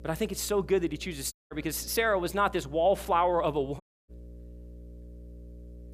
But I think it's so good that he chooses Sarah because Sarah was not this wallflower of a woman.